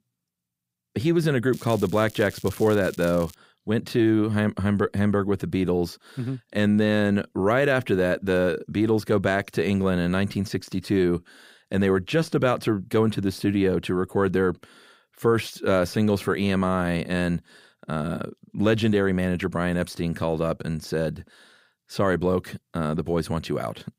he was in a group called the blackjacks before that though Went to Hamburg with the Beatles. Mm-hmm. And then right after that, the Beatles go back to England in 1962. And they were just about to go into the studio to record their first uh, singles for EMI. And uh, legendary manager Brian Epstein called up and said, Sorry, bloke, uh, the boys want you out.